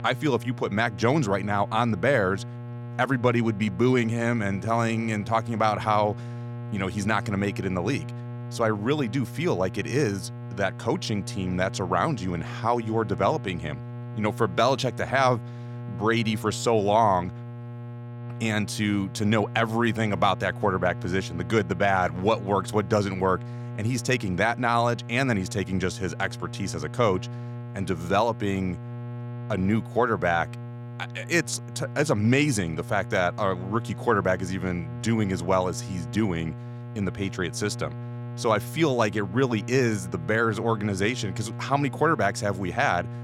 I feel if you put Mac Jones right now on the Bears, everybody would be booing him and telling and talking about how, you know, he's not going to make it in the league. So I really do feel like it is that coaching team that's around you and how you're developing him. You know, for Belichick to have Brady for so long and to, to know everything about that quarterback position, the good, the bad, what works, what doesn't work. And he's taking that knowledge, and then he's taking just his expertise as a coach and developing a new quarterback. It's, it's amazing the fact that a rookie quarterback is even doing as well as he's doing in the Patriot system. So I feel like it really is the Bears organization because how many quarterbacks have we had